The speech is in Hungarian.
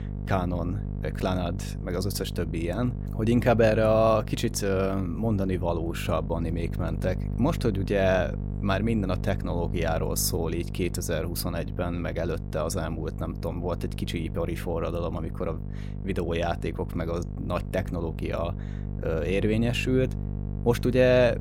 Canon, Clanad, meg az összes többi ilyen, hogy inkább erre a kicsit mondani valósabb animék mentek. Most, hogy ugye már minden a technológiáról szól, így 2021-ben, meg előtte az elmúlt, nem tudom, volt egy kicsi ipari forradalom, amikor a videójátékok, meg az nagy technológia érvényesült, most ugye